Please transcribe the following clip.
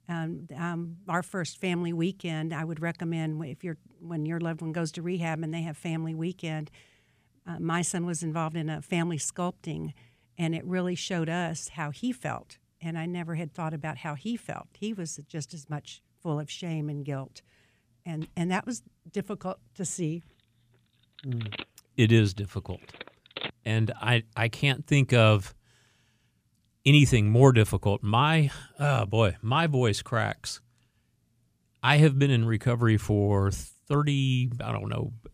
Um, um our first family weekend I would recommend if you're when your loved one goes to rehab and they have family weekend uh, my son was involved in a family sculpting and it really showed us how he felt and I never had thought about how he felt he was just as much full of shame and guilt and and that was difficult to see. Mm. It is difficult and I I can't think of... Anything more difficult? My oh boy, my voice cracks. I have been in recovery for thirty—I don't